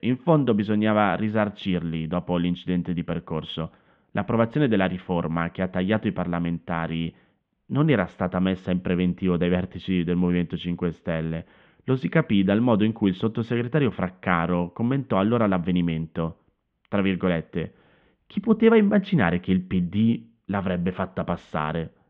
In fondo bisognava risarcirli, dopo l'incidente di percorso, l'approvazione della riforma che ha tagliato i parlamentari. Non era stata messa in preventivo dai vertici del Movimento 5 Stelle. Lo si capì dal modo in cui il sottosegretario Fraccaro commentò allora l'avvenimento. Tra virgolette, chi poteva immaginare che il PD l'avrebbe fatta passare?